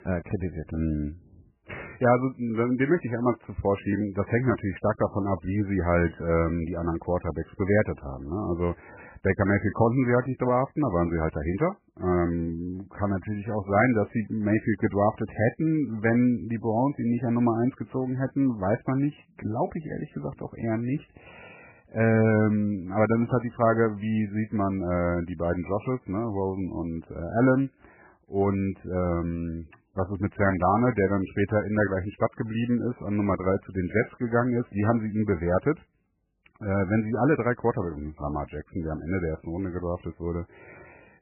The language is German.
äh, kritisiert hast. Ja, also dem möchte ich einmal zuvorschieben. Das hängt natürlich stark davon ab, wie sie halt ähm, die anderen Quarterbacks bewertet haben. Ne? Also Baker Mayfield konnten sie halt nicht haften, da waren sie halt dahinter. Ähm, kann natürlich auch sein, dass sie Mayfield gedraftet hätten, wenn die Browns ihn nicht an Nummer 1 gezogen hätten. Weiß man nicht. Glaube ich ehrlich gesagt auch eher nicht. Ähm, aber dann ist halt die Frage, wie sieht man äh, die beiden Joshes, ne? Rosen und äh, Allen, und ähm, was ist mit Sam Darnold, der dann später in der gleichen Stadt geblieben ist, an Nummer drei zu den Jets gegangen ist? Wie haben Sie ihn bewertet, äh, wenn Sie alle drei Quarterbacks, Lamar Jackson, der am Ende der ersten Runde gedraftet wurde,